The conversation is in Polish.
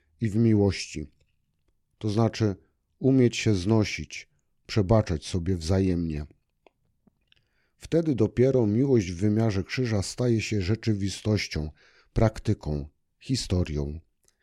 i w miłości, to znaczy umieć się znosić, przebaczać sobie wzajemnie. Wtedy dopiero miłość w wymiarze krzyża staje się rzeczywistością, praktyką, historią.